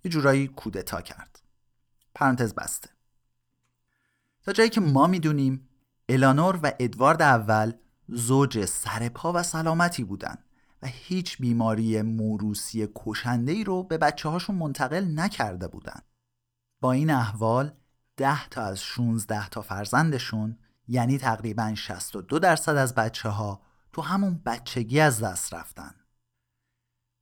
جورایی کودتا کرد پرانتز بسته تا جایی که ما میدونیم الانور و ادوارد اول زوج سرپا و سلامتی بودن و هیچ بیماری موروسی کشندهی رو به بچه هاشون منتقل نکرده بودن با این احوال ده تا از 16 تا فرزندشون یعنی تقریبا 62 درصد از بچه ها تو همون بچگی از دست رفتن